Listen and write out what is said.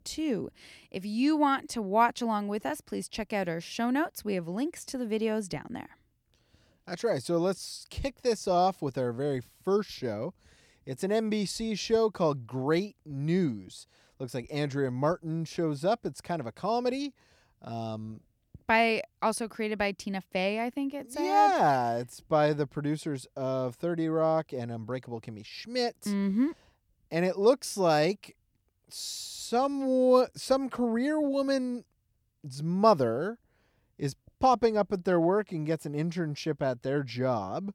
two. If you want to watch along with us, please check out our show notes. We have links to the videos down there. That's right. So let's kick this off with our very first show. It's an NBC show called Great News. Looks like Andrea Martin shows up. It's kind of a comedy. Um, by Also created by Tina Fey, I think it says. Yeah, it's by the producers of 30 Rock and Unbreakable Kimmy Schmidt. Mm-hmm. And it looks like some some career woman's mother popping up at their work and gets an internship at their job